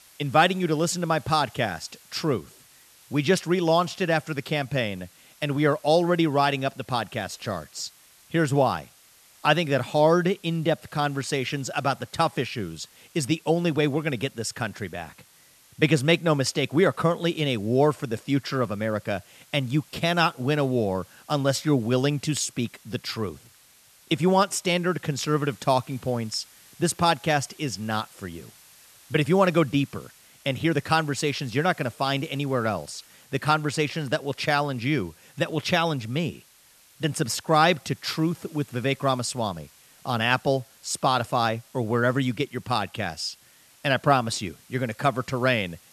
inviting you to listen to my podcast, Truth. We just relaunched it after the campaign, and we are already riding up the podcast charts. Here's why. I think that hard, in depth conversations about the tough issues is the only way we're going to get this country back. Because make no mistake, we are currently in a war for the future of America, and you cannot win a war unless you're willing to speak the truth. If you want standard conservative talking points, this podcast is not for you. But if you want to go deeper and hear the conversations you're not going to find anywhere else, the conversations that will challenge you, that will challenge me, and subscribe to Truth with Vivek Ramaswamy on Apple, Spotify, or wherever you get your podcasts. And I promise you, you're going to cover terrain